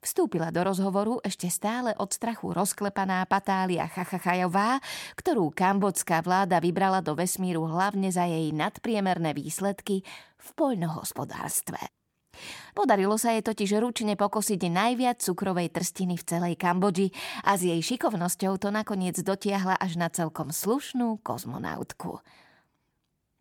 Vstúpila do rozhovoru ešte stále od strachu rozklepaná Patália Chachajová, ktorú kambodská vláda vybrala do vesmíru hlavne za jej nadpriemerné výsledky v poľnohospodárstve. Podarilo sa jej totiž ručne pokosiť najviac cukrovej trstiny v celej Kambodži a s jej šikovnosťou to nakoniec dotiahla až na celkom slušnú kozmonátku.